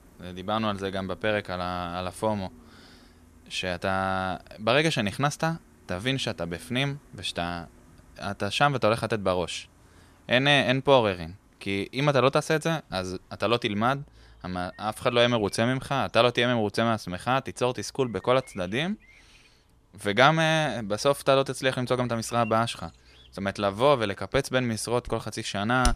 דיברנו על זה גם בפרק על, ה... על הפומו. שאתה, ברגע שנכנסת, תבין שאתה בפנים, ושאתה שם ואתה הולך לתת בראש. אין, אין פה עוררין, כי אם אתה לא תעשה את זה, אז אתה לא תלמד, אף אחד לא יהיה מרוצה ממך, אתה לא תהיה מרוצה מעצמך, תיצור תסכול בכל הצדדים, וגם בסוף אתה לא תצליח למצוא גם את המשרה הבאה שלך. זאת אומרת, לבוא ולקפץ בין משרות כל חצי שנה,